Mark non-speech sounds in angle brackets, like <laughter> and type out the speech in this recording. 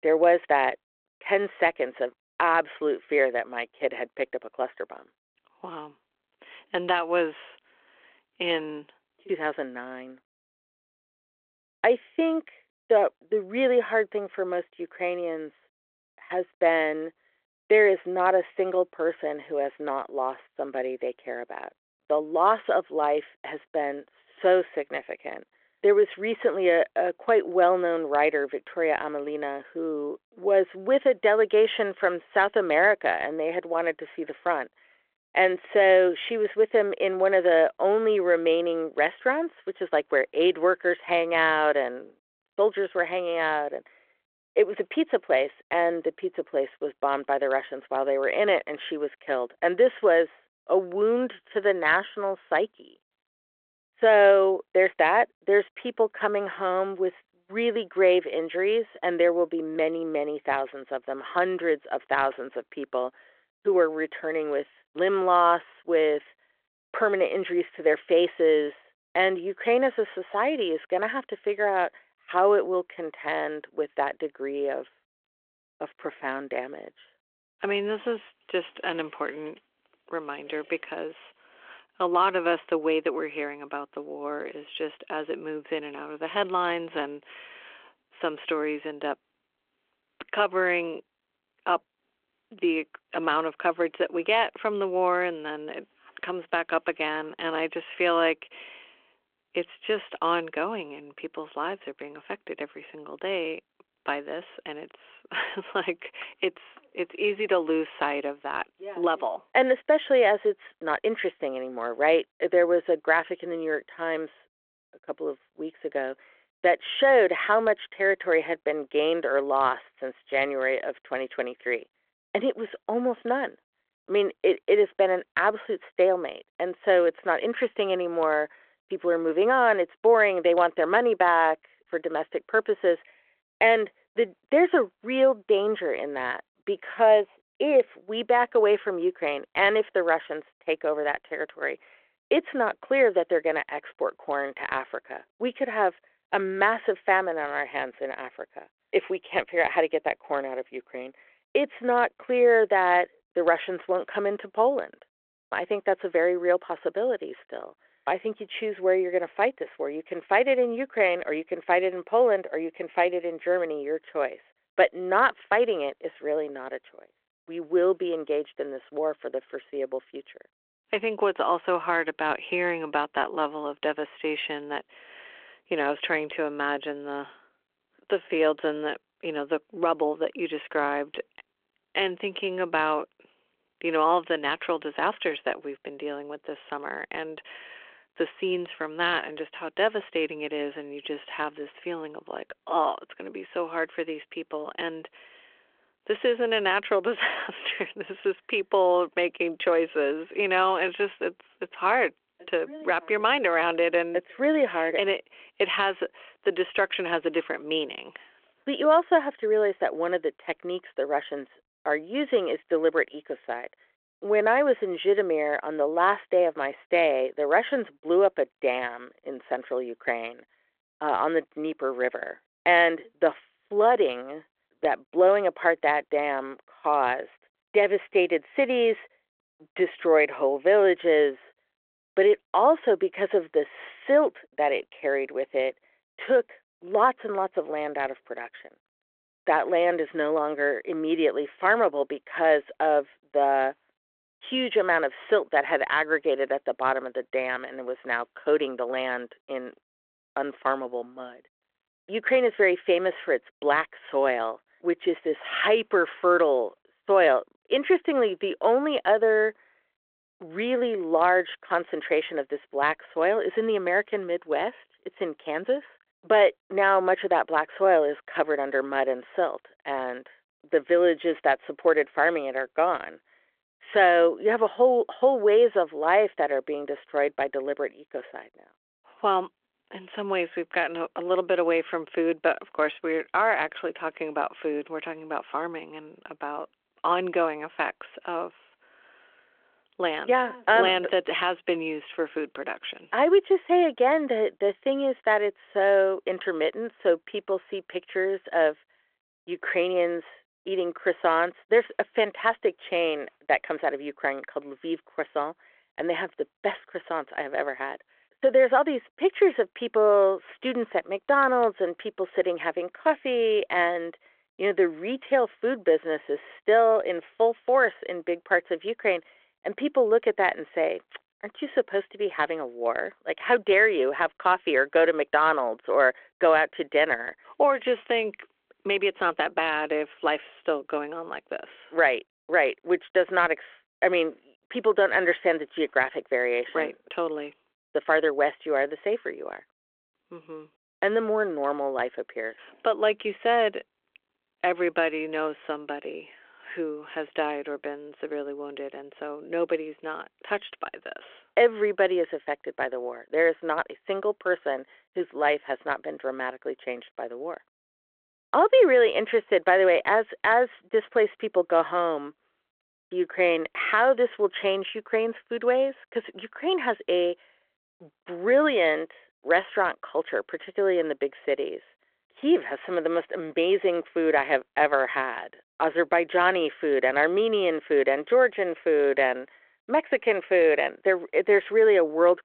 there was that 10 seconds of absolute fear that my kid had picked up a cluster bomb wow and that was in 2009 i think the the really hard thing for most ukrainians has been there is not a single person who has not lost somebody they care about the loss of life has been so significant. There was recently a, a quite well known writer, Victoria Amelina, who was with a delegation from South America and they had wanted to see the front. And so she was with him in one of the only remaining restaurants, which is like where aid workers hang out and soldiers were hanging out. And it was a pizza place. And the pizza place was bombed by the Russians while they were in it and she was killed. And this was. A wound to the national psyche, so there's that. there's people coming home with really grave injuries, and there will be many, many thousands of them, hundreds of thousands of people who are returning with limb loss with permanent injuries to their faces and Ukraine as a society is going to have to figure out how it will contend with that degree of of profound damage I mean this is just an important. Reminder because a lot of us, the way that we're hearing about the war is just as it moves in and out of the headlines, and some stories end up covering up the amount of coverage that we get from the war, and then it comes back up again. And I just feel like it's just ongoing, and people's lives are being affected every single day by this and it's like it's it's easy to lose sight of that yeah. level and especially as it's not interesting anymore, right there was a graphic in the New York Times a couple of weeks ago that showed how much territory had been gained or lost since January of 2023 and it was almost none. I mean it, it has been an absolute stalemate and so it's not interesting anymore. people are moving on it's boring. they want their money back for domestic purposes. And the, there's a real danger in that because if we back away from Ukraine and if the Russians take over that territory, it's not clear that they're going to export corn to Africa. We could have a massive famine on our hands in Africa if we can't figure out how to get that corn out of Ukraine. It's not clear that the Russians won't come into Poland. I think that's a very real possibility still. I think you choose where you're going to fight this war. You can fight it in Ukraine or you can fight it in Poland or you can fight it in Germany. Your choice, but not fighting it is really not a choice. We will be engaged in this war for the foreseeable future. I think what's also hard about hearing about that level of devastation that you know I was trying to imagine the the fields and the you know the rubble that you described and thinking about you know all of the natural disasters that we've been dealing with this summer and the scenes from that and just how devastating it is and you just have this feeling of like oh it's going to be so hard for these people and this isn't a natural disaster <laughs> this is people making choices you know it's just it's it's hard it's to really wrap hard. your mind around it and it's really hard and it it has the destruction has a different meaning but you also have to realize that one of the techniques the russians are using is deliberate ecocide when I was in Zhidomir on the last day of my stay, the Russians blew up a dam in central Ukraine uh, on the Dnieper River. And the flooding that blowing apart that dam caused devastated cities, destroyed whole villages. But it also, because of the silt that it carried with it, took lots and lots of land out of production. That land is no longer immediately farmable because of the huge amount of silt that had aggregated at the bottom of the dam and it was now coating the land in unfarmable mud. Ukraine is very famous for its black soil, which is this hyper fertile soil. Interestingly, the only other really large concentration of this black soil is in the American Midwest. It's in Kansas. But now much of that black soil is covered under mud and silt, and the villages that supported farming it are gone. So you have a whole whole ways of life that are being destroyed by deliberate ecocide now. Well, in some ways we've gotten a little bit away from food, but of course we are actually talking about food. We're talking about farming and about ongoing effects of land, yeah, land um, that has been used for food production. I would just say again the, the thing is that it's so intermittent. So people see pictures of Ukrainians. Eating croissants. There's a fantastic chain that comes out of Ukraine called Lviv Croissant, and they have the best croissants I have ever had. So there's all these pictures of people, students at McDonald's and people sitting having coffee, and you know, the retail food business is still in full force in big parts of Ukraine. And people look at that and say, Aren't you supposed to be having a war? Like how dare you have coffee or go to McDonald's or go out to dinner? Or just think Maybe it's not that bad if life's still going on like this. Right, right. Which does not, ex- I mean, people don't understand the geographic variation. Right, totally. The farther west you are, the safer you are. Mm-hmm. And the more normal life appears. But like you said, everybody knows somebody who has died or been severely wounded. And so nobody's not touched by this. Everybody is affected by the war. There is not a single person whose life has not been dramatically changed by the war. I'll be really interested, by the way, as, as displaced people go home to Ukraine, how this will change Ukraine's foodways. Because Ukraine has a brilliant restaurant culture, particularly in the big cities. Kiev has some of the most amazing food I have ever had: Azerbaijani food, and Armenian food, and Georgian food, and Mexican food. And there, there's really a world